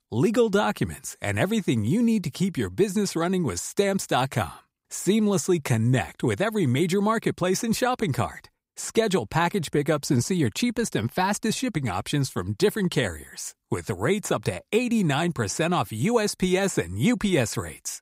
legal documents, and everything you need to keep your business running with Stamps.com seamlessly connect with every major marketplace and shopping cart. Schedule package pickups and see your cheapest and fastest shipping options from different carriers with rates up to 89% off USPS and UPS rates.